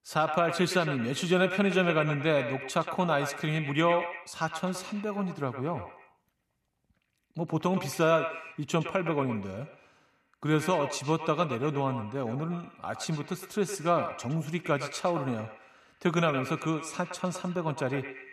4873님 며칠 전에 편의점에 갔는데 녹차콘 아이스크림이 무려 4,300원이더라고요 뭐, 보통은 비싸야 2,800원인데. 그래서 집었다가 내려놓았는데, 오늘은 아침부터 스트레스가 정수리까지 차오르네요. 퇴근하면서 그 4,300원짜리